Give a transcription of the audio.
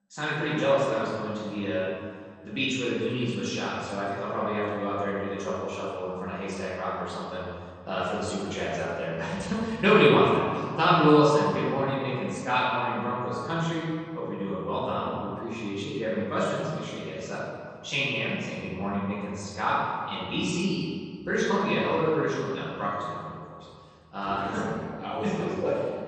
sounded pretty jealous that I was going to the uh, the beach where the Goonies was shot. So I think I'll probably have to go out there and do the truffle shuffle in front of Haystack Rock or something uh, for the super chats out there. But nobody wants that. Donald Willison, Good morning, Nick and Scott. Morning, Broncos country. Hope you're doing well, Donald. We appreciate you. If you have any questions, make sure you hit us up. Shane Hanna saying good morning, Nick and Scott, and BC. British Columbia. Hello to British Columbia. No, Broncos country, of course. Give uh, me a second. I was like, what?